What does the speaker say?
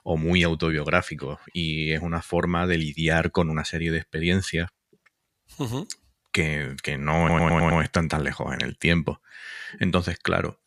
O muy autobiográficos. Y es una forma de lidiar con una serie de experiencias uh-huh. que, que no están tan lejos en el tiempo. Entonces, claro,